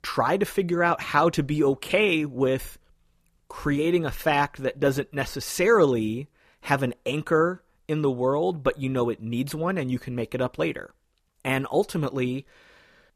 Try to figure out how to be okay with creating a fact that doesn't necessarily have an anchor in the world, but you know it needs one and you can make it up later. And ultimately,